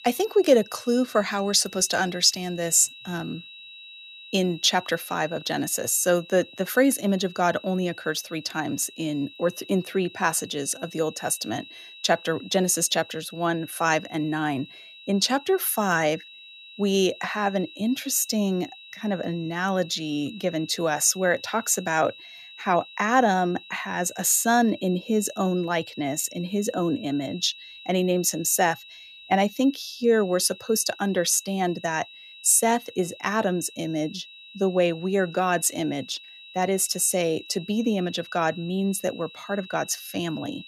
I think we get a clue for how we're supposed to understand this. Um, in chapter 5 of genesis so the the phrase image of god only occurs three times in or th- in three passages of the old testament chapter genesis chapters 1 5 and 9 in chapter 5 we have an interesting kind of analogy given to us where it talks about how adam has a son in his own likeness in his own image and he names him seth and i think here we're supposed to understand that Seth is Adam's image the way we are God's image. That is to say, to be the image of God means that we're part of God's family,